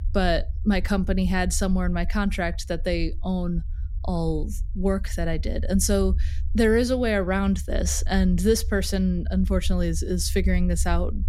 but my company had somewhere in my contract that they own. All work that I did. And so there is a way around this. And this person, unfortunately, is, is figuring this out